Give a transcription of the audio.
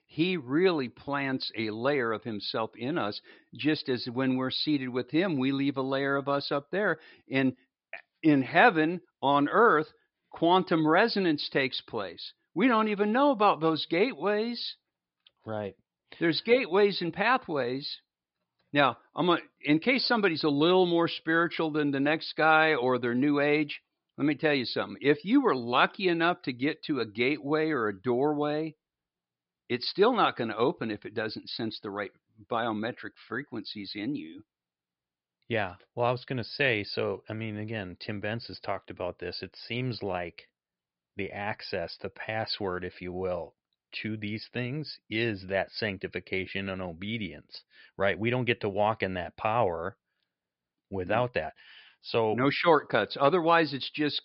He really plants a layer of himself in us, just as when we're seated with him, we leave a layer of us up there. And in, in heaven, on earth, quantum resonance takes place. We don't even know about those gateways. Right. There's gateways and pathways. Now I'm a, in case somebody's a little more spiritual than the next guy or their new age, let me tell you something. If you were lucky enough to get to a gateway or a doorway, it's still not going to open if it doesn't sense the right biometric frequencies in you. Yeah, well, I was going to say, so I mean, again, Tim Benz has talked about this. It seems like the access, the password, if you will. To these things is that sanctification and obedience, right? We don't get to walk in that power without no. that. So no shortcuts. Otherwise, it's just